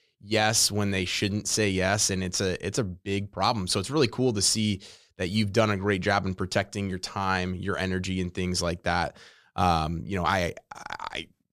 yes when they shouldn't say yes, and it's a it's a big problem. So it's really cool to see that you've done a great job in protecting your time, your energy, and things like that. Um, you know, I I.